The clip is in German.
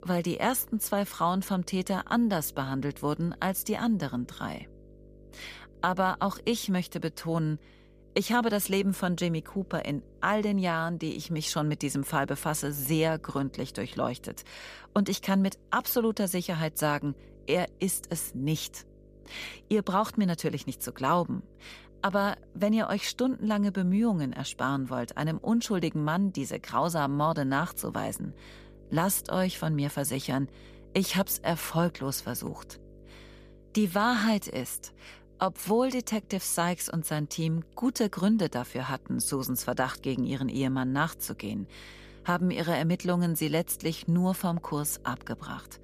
weil die ersten zwei Frauen vom Täter anders behandelt wurden als die anderen drei. Aber auch ich möchte betonen, ich habe das Leben von Jimmy Cooper in all den Jahren, die ich mich schon mit diesem Fall befasse, sehr gründlich durchleuchtet. Und ich kann mit absoluter Sicherheit sagen, er ist es nicht. Ihr braucht mir natürlich nicht zu glauben, aber wenn ihr euch stundenlange Bemühungen ersparen wollt, einem unschuldigen Mann diese grausamen Morde nachzuweisen, lasst euch von mir versichern, ich hab's erfolglos versucht. Die Wahrheit ist, obwohl Detective Sykes und sein Team gute Gründe dafür hatten, Susans Verdacht gegen ihren Ehemann nachzugehen, haben ihre Ermittlungen sie letztlich nur vom Kurs abgebracht.